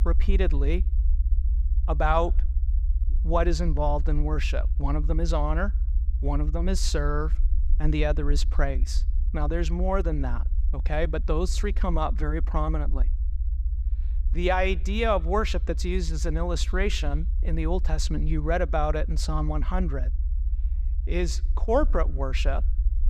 repeatedly about what is involved in worship? One of them is honor, one of them is serve, and the other is praise. Now, there's more than that, okay? But those three come up very prominently. The idea of worship that's used as an illustration in the Old Testament, you read about it in Psalm 100, is corporate worship